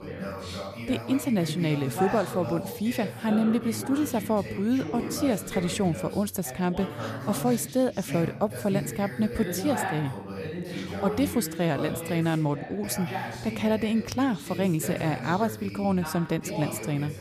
Det internationale fodboldforbund FIFA har nemlig besluttet sig for at bryde årtiers tradition for onsdagskampe og for i stedet at fløjte op for landskampene på tirsdage. Og det frustrerer landstræneren Morten Olsen, der kalder det en klar forringelse af arbejdsvilkårene som dansk landstræner.